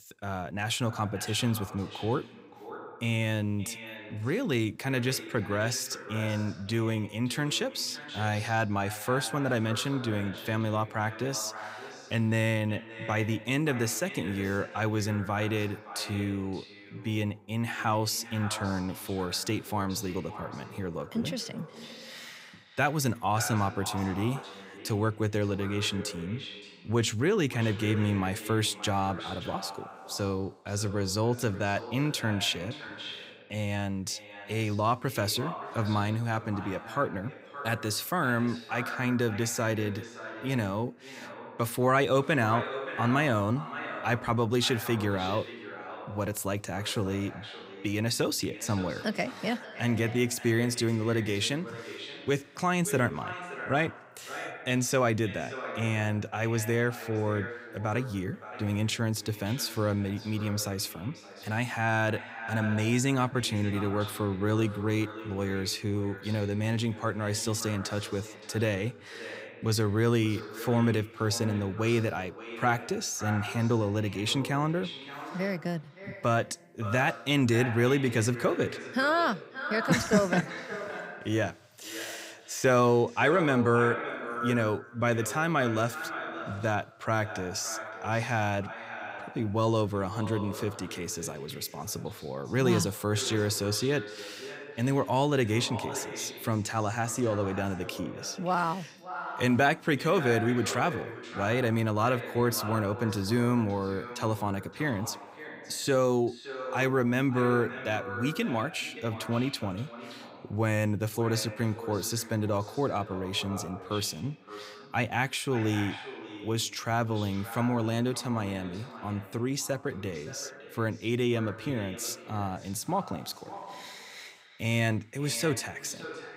national competitions with Moot Court and really kind of just progressed in doing internships. I had my first one that I mentioned doing family law practice. And then by the end of the second year, I was invited to be an in house intern for State Farms legal department here locally. Interesting. That was an awesome opportunity. To work with their litigation team, which really kind of gave me my first job out of law school. So, as a result of that internship and a law professor of mine who happened to be a partner at this firm, I kind of decided, you know, before I open out on my own, I probably should figure out what it's like to actually be an associate somewhere. Okay. Yeah. And get the experience doing the litigation with clients that aren't mine. Right. And so I did that. And I was there for about a year doing insurance defense for a me- medium sized firm. And I had an amazing opportunity to work for really great lawyers who, you know, the managing partner I still stay in touch with today was a really formative person in the way that I practice and handle a litigation calendar. Very good. But that ended really because of COVID. Huh. Here comes COVID. yeah. So, I remember, you know, by the time I left that practice, I had probably well over 150 cases I was responsible for, really yeah. as a first year associate. And they were all litigation cases from Tallahassee all the way down to the Keys. Wow. And back pre COVID, we would travel, right? I mean, a lot of courts weren't open to Zoom or telephonic appearance. So, I remember that week in March of 2020 when the Florida Supreme Court suspended all court operations in person, I actually was traveling from Orlando to Miami on three separate days for an 8 a.m. appearance uh, in small claims court. And it was so taxing mm.